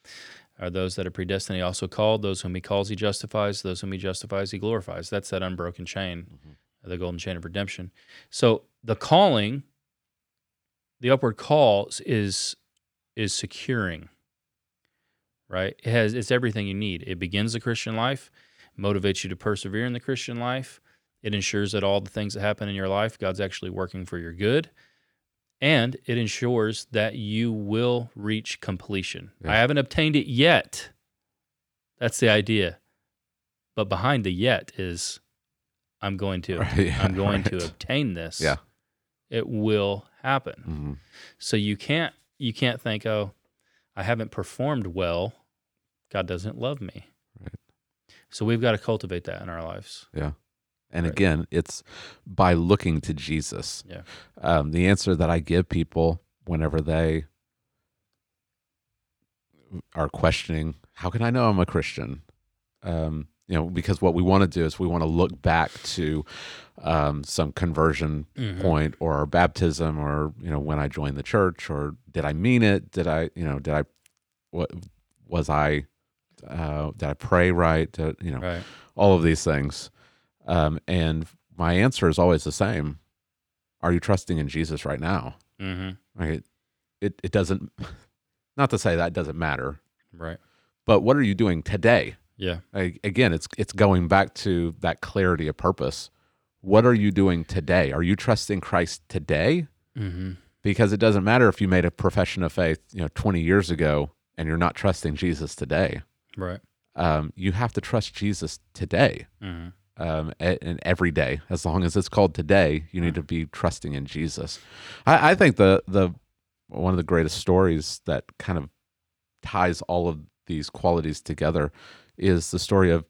Are those that are predestined he also called? Those whom he calls, he justifies, those whom he justifies, he glorifies. That's that unbroken chain, mm-hmm. the golden chain of redemption. So the calling, the upward call is is securing. Right? It has it's everything you need. It begins the Christian life, motivates you to persevere in the Christian life. It ensures that all the things that happen in your life, God's actually working for your good and it ensures that you will reach completion. Yeah. I haven't obtained it yet. That's the idea. But behind the yet is I'm going to right, yeah, I'm going right. to obtain this. Yeah. It will happen. Mm-hmm. So you can't you can't think oh I haven't performed well, God doesn't love me. Right. So we've got to cultivate that in our lives. Yeah. And right. again, it's by looking to Jesus. Yeah. Um, the answer that I give people whenever they are questioning, "How can I know I'm a Christian?" Um, you know, because what we want to do is we want to look back to um, some conversion mm-hmm. point or baptism or you know when I joined the church or did I mean it? Did I you know did I what was I uh, did I pray right? Did, you know, right. all of these things. Um, And my answer is always the same: Are you trusting in Jesus right now? Mm-hmm. Like, it it doesn't not to say that it doesn't matter, right? But what are you doing today? Yeah, like, again, it's it's going back to that clarity of purpose. What are you doing today? Are you trusting Christ today? Mm-hmm. Because it doesn't matter if you made a profession of faith, you know, twenty years ago, and you're not trusting Jesus today, right? Um, You have to trust Jesus today. Mm-hmm. Um, and every day, as long as it's called today, you need to be trusting in Jesus. I, I think the, the one of the greatest stories that kind of ties all of these qualities together is the story of,